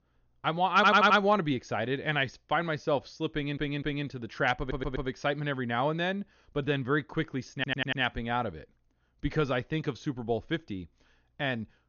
I want I want to be excited and I find myself slipping into the trap of excitement every now and then, but then very quickly snapping out of it because I think of Super Bowl 50 and